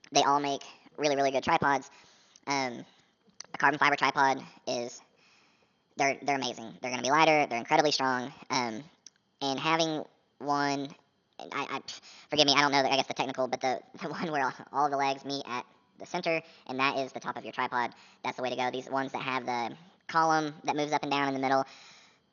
They all make really, really good tripods. Um, a carbon fiber tripod is they're they're amazing. They're gonna be lighter, they're incredibly strong. Um, and having one, I, I pff, forgive me, I don't know the, I guess the technical, but the, the one where all, all of the legs meet at the center, and that is the top of your tripod that's the way to go these ones that have the column that moves up and down in the middle